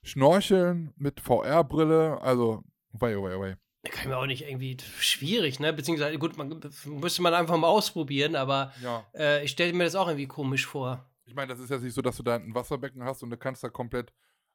Schnorcheln mit VR-Brille, also way, way, way. Kann ich mir auch nicht irgendwie, schwierig, ne? beziehungsweise, gut, man müsste man einfach mal ausprobieren, aber ja. äh, ich stelle mir das auch irgendwie komisch vor. Ich meine, das ist ja nicht so, dass du da ein Wasserbecken hast und du kannst da komplett